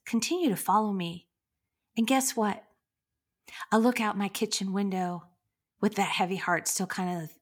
continue to follow me. And guess what? I look out my kitchen window with that heavy heart still kind of